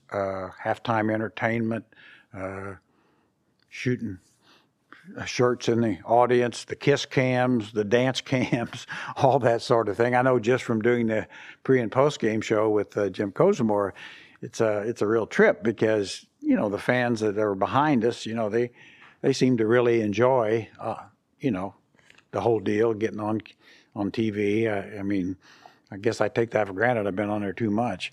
uh, halftime entertainment. Uh, shooting shirts in the audience the kiss cams the dance cams all that sort of thing i know just from doing the pre and post game show with uh, jim cosimore it's a it's a real trip because you know the fans that are behind us you know they they seem to really enjoy uh you know the whole deal getting on on tv i, I mean i guess i take that for granted i've been on there too much